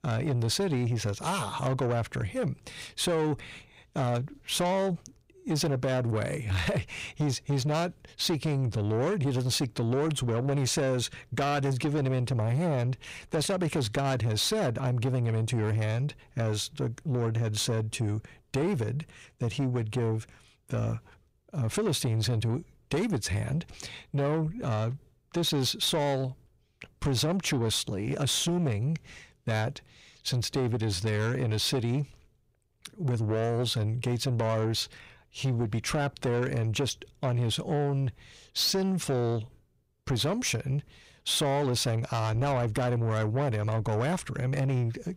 in the city, he says, Ah, I'll go after him. So uh, Saul. Isn't a bad way. he's he's not seeking the Lord. He doesn't seek the Lord's will when he says God has given him into my hand. That's not because God has said I'm giving him into your hand as the Lord had said to David that He would give the uh, Philistines into David's hand. No, uh, this is Saul presumptuously assuming that since David is there in a city with walls and gates and bars. He would be trapped there, and just on his own sinful presumption, Saul is saying, "Ah, now I've got him where I want him. I'll go after him." And he